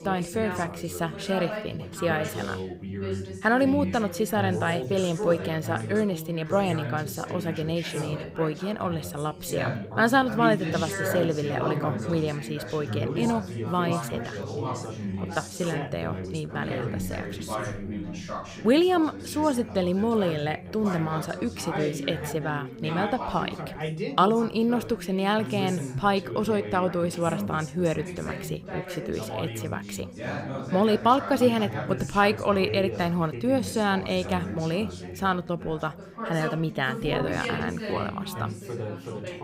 Fairfaxissa sheriffin sijaisena. Hän oli muuttanut sisaren tai veljen poikiensa Ernestin ja Brianin kanssa Osage Nationiin poikien ollessa lapsia. Hän saanut valitettavasti selville, oliko William siis poikien eno vai setä mutta sillä nyt ei ole niin väliä tässä jaksossa. William suositteli Mollylle tuntemaansa yksityisetsivää nimeltä Pike. Alun innostuksen jälkeen Pike osoittautui suorastaan hyödyttömäksi yksityisetsiväksi. Molly palkkasi hänet, mutta Pike oli erittäin huono työssään, eikä Molly saanut lopulta häneltä mitään tietoja äänen kuolemasta.